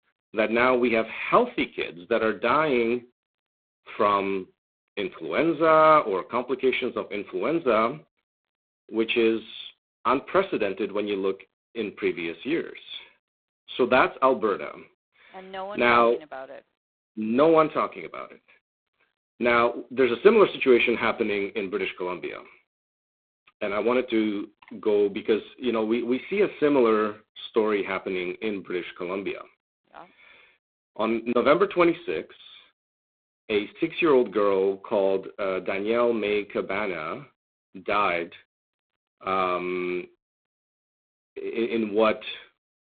that now we have healthy kids that are dying from influenza or complications of influenza which is unprecedented when you look in previous years. So that's Alberta. And no one now, talking about it. No one talking about it. Now, there's a similar situation happening in British Columbia. And I wanted to go because, you know, we, we see a similar story happening in British Columbia. Yeah. On November 26, a six-year-old girl called uh, Danielle May Cabana died um in, in what